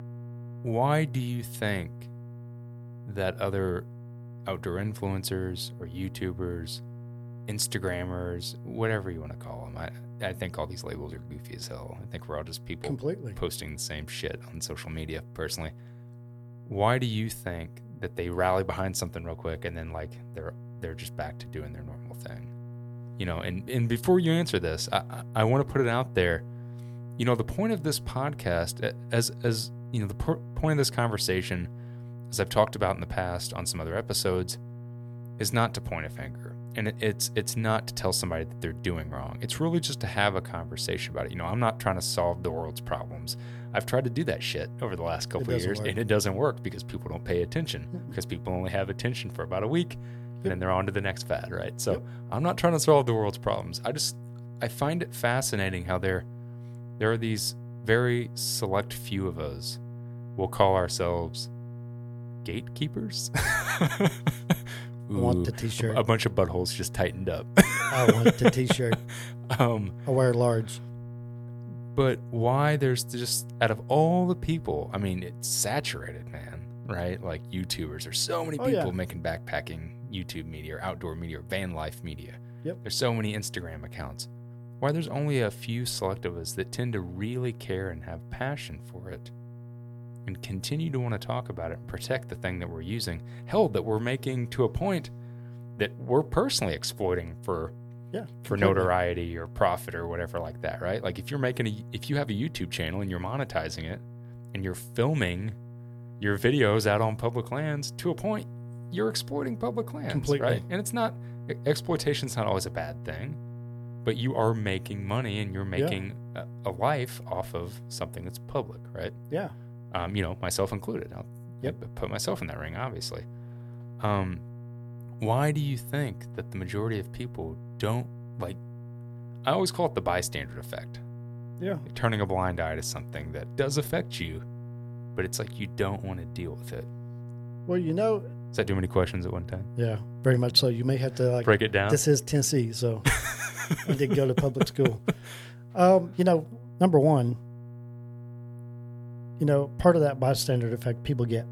why do you think that other outdoor influencers or youtubers instagrammers whatever you want to call them i, I think all these labels are goofy as hell i think we're all just people Completely. posting the same shit on social media personally why do you think that they rally behind something real quick and then like they're they're just back to doing their normal thing you know and and before you answer this i, I, I want to put it out there you know the point of this podcast as as you know the p- point of this conversation as i've talked about in the past on some other episodes is not to point a finger and it, it's it's not to tell somebody that they're doing wrong it's really just to have a conversation about it you know i'm not trying to solve the world's problems i've tried to do that shit over the last couple of years work. and it doesn't work because people don't pay attention because mm-hmm. people only have attention for about a week and yep. then they're on to the next fad right so yep. i'm not trying to solve the world's problems i just i find it fascinating how there, there are these very select few of us We'll call ourselves gatekeepers. Ooh, I want the t-shirt? A bunch of buttholes just tightened up. I want the t-shirt. I wear large. But why? There's just out of all the people. I mean, it's saturated, man. Right? Like YouTubers. There's so many people oh, yeah. making backpacking YouTube media, or outdoor media, or van life media. Yep. There's so many Instagram accounts. Why there's only a few selectivists that tend to really care and have passion for it. And continue to want to talk about it and protect the thing that we're using, held that we're making to a point that we're personally exploiting for yeah for completely. notoriety or profit or whatever like that, right? Like if you're making a if you have a YouTube channel and you're monetizing it and you're filming your videos out on public lands to a point, you're exploiting public lands completely. Right? And it's not exploitation is not always a bad thing, but you are making money and you're making yeah. a, a life off of something that's public, right? Yeah. Um, you know, myself included. I'll yep. put myself in that ring, obviously. Um, why do you think that the majority of people don't like? I always call it the bystander effect. Yeah, like turning a blind eye to something that does affect you, but it's like you don't want to deal with it. Well, you know, is that too many questions at one time? Yeah, very much so. You may have to like break it down. This is Tennessee, so I did not go to public school. um, you know, number one. You know, part of that bystander effect, people get